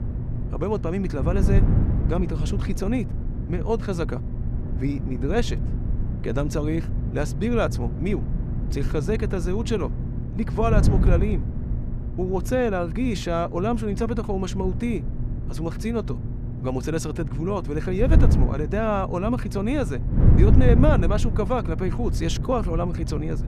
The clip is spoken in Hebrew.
הרבה מאוד פעמים מתלווה לזה גם התרחשות חיצונית מאוד חזקה. והיא נדרשת, כי אדם צריך להסביר לעצמו מי הוא, צריך לחזק את הזהות שלו, לקבוע לעצמו כללים. הוא רוצה להרגיש שהעולם שהוא נמצא בתוכו הוא משמעותי, אז הוא מחצין אותו. הוא גם רוצה לשרטט גבולות ולחייב את עצמו על ידי העולם החיצוני הזה להיות נאמן למה שהוא קבע כלפי חוץ. יש כוח לעולם החיצוני הזה.